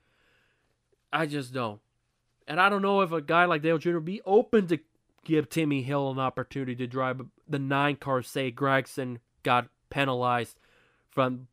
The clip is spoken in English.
I just don't. And I don't know if a guy like Dale Jr. would be open to give Timmy Hill an opportunity to drive the nine cars, say, Gregson got penalized. From